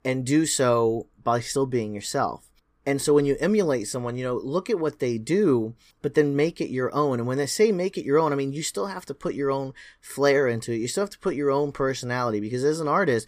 and do so by still being yourself and so when you emulate someone, you know, look at what they do, but then make it your own. And when they say make it your own, I mean you still have to put your own flair into it. You still have to put your own personality because as an artist,